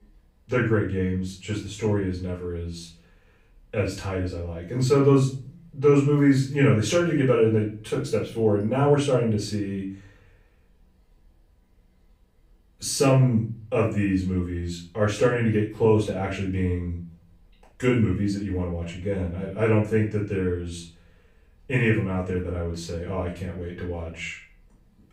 they're great games just the story is never as as tight as i like and so those those movies you know they started to get better and they took steps forward now we're starting to see some of these movies are starting to get close to actually being good movies that you want to watch again. I, I don't think that there's any of them out there that I would say, Oh, I can't wait to watch